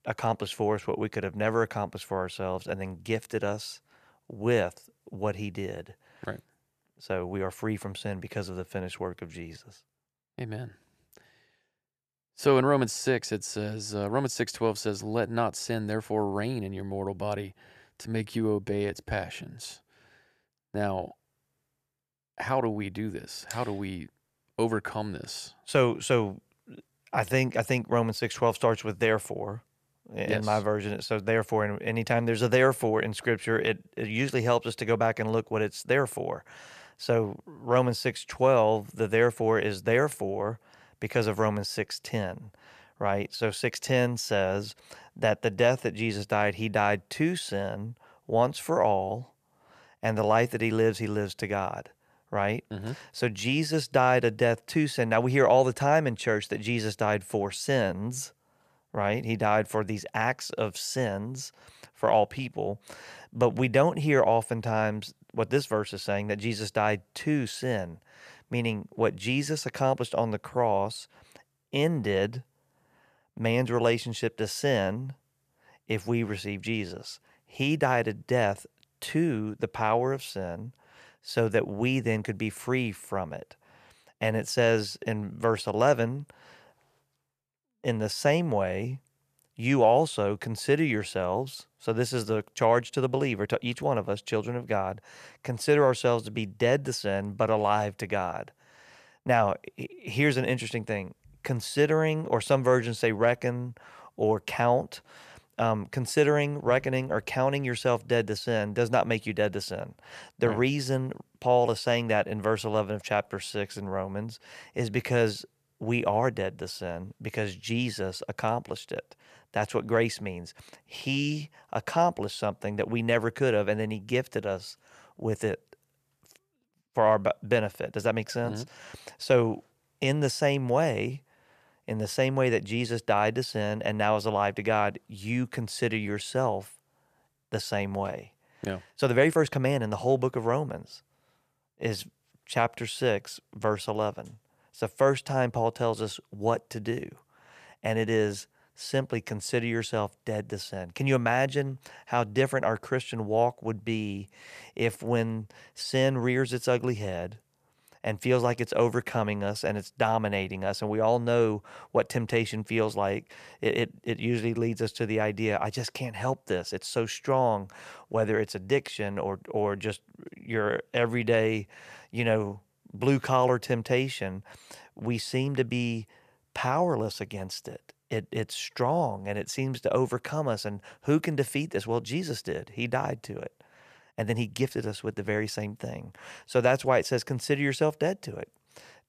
accomplished for us what we could have never accomplished for ourselves and then gifted us with what he did. Right. So we are free from sin because of the finished work of Jesus. Amen. So in Romans 6 it says uh, Romans 6:12 says let not sin therefore reign in your mortal body to make you obey its passions. Now how do we do this? how do we overcome this? so, so I, think, I think romans 6.12 starts with therefore. in yes. my version, it so says therefore. anytime there's a therefore in scripture, it, it usually helps us to go back and look what it's there for. so romans 6.12, the therefore is therefore because of romans 6.10. right? so 6.10 says that the death that jesus died, he died to sin once for all. and the life that he lives, he lives to god. Right? Mm -hmm. So Jesus died a death to sin. Now we hear all the time in church that Jesus died for sins, right? He died for these acts of sins for all people. But we don't hear oftentimes what this verse is saying that Jesus died to sin, meaning what Jesus accomplished on the cross ended man's relationship to sin if we receive Jesus. He died a death to the power of sin so that we then could be free from it and it says in verse 11 in the same way you also consider yourselves so this is the charge to the believer to each one of us children of god consider ourselves to be dead to sin but alive to god now here's an interesting thing considering or some versions say reckon or count um, considering, reckoning, or counting yourself dead to sin does not make you dead to sin. The right. reason Paul is saying that in verse 11 of chapter 6 in Romans is because we are dead to sin because Jesus accomplished it. That's what grace means. He accomplished something that we never could have, and then He gifted us with it for our benefit. Does that make sense? Mm-hmm. So, in the same way, in the same way that Jesus died to sin and now is alive to God, you consider yourself the same way. Yeah. So, the very first command in the whole book of Romans is chapter 6, verse 11. It's the first time Paul tells us what to do. And it is simply consider yourself dead to sin. Can you imagine how different our Christian walk would be if, when sin rears its ugly head, and feels like it's overcoming us and it's dominating us. And we all know what temptation feels like. It, it it usually leads us to the idea, I just can't help this. It's so strong, whether it's addiction or or just your everyday, you know, blue-collar temptation. We seem to be powerless against it. It it's strong and it seems to overcome us. And who can defeat this? Well, Jesus did. He died to it. And then he gifted us with the very same thing. So that's why it says, consider yourself dead to it.